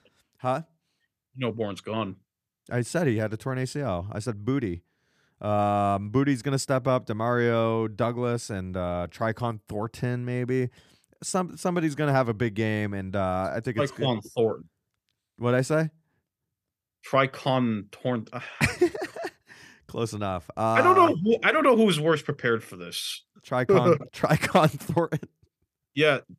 You no, know Bourne's gone. I said he had to torn ACL. I said Booty. Um Booty's gonna step up, Demario Douglas and uh Tricon Thornton, maybe. Some somebody's gonna have a big game and uh I think it's Tricon good. Thornton. what I say? Tricon Thornton. Th- close enough. Uh I don't know who, I don't know who's worse prepared for this. Tricon Tricon Thornton. Yeah,